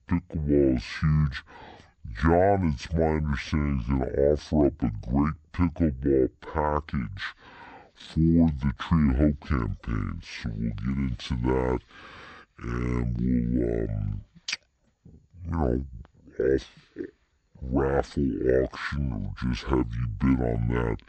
pickleball is huge. John, it's my understanding, is going to offer up a great pickleball package for the Tree of Hope campaign. So, we'll get into that and we'll, um, you know, off raffle auction or just have you bid on that